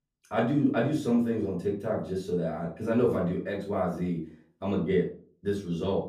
i do i do some things on tiktok just so that i cuz i know if i do xyz i'm gonna get this result